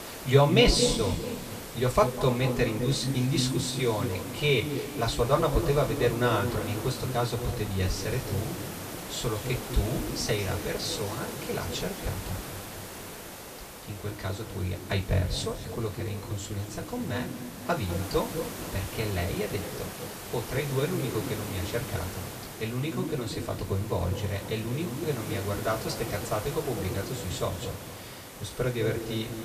Gli ho messo gli ho fatto mettere in, dus- in discussione che la sua donna poteva vedere un altro e in questo caso potevi essere tu, solo che tu sei la persona che l'ha cercata. In quel caso tu hai perso e quello che era in consulenza con me ha vinto. Perché lei ha detto, o oh, tra i due è l'unico che non mi ha cercato, è l'unico che non si è fatto coinvolgere, è l'unico che non mi ha guardato a ste cazzate che ho pubblicato sui social. Io spero di averti